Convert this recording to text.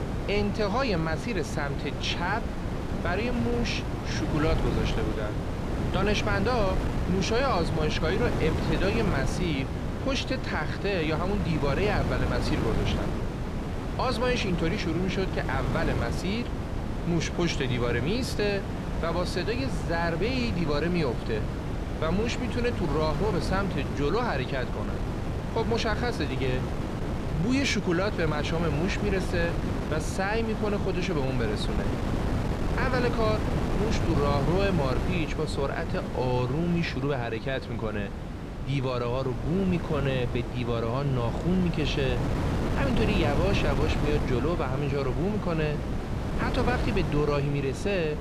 انتهای مسیر سمت چپ برای موش شکلات گذاشته بودن دانشمندا موشای آزمایشگاهی رو ابتدای مسیر پشت تخته یا همون دیواره اول مسیر گذاشتن آزمایش اینطوری شروع می شد که اول مسیر موش پشت دیواره میسته و با صدای ضربه ای دیواره میافته و موش می تونه تو راهرو به سمت جلو حرکت کنه. خب مشخصه دیگه، بوی شکلات به مشام موش میرسه و سعی میکنه خودشو به اون برسونه. اول کار موش تو راه راهرو مارپیچ با سرعت آرومی شروع به حرکت میکنه، دیواره ها رو بو میکنه به دیواره ها ناخون میکشه، همینطوری یواش یواش میاد جلو و همینجا رو بو میکنه حتی وقتی به دوراهی میرسه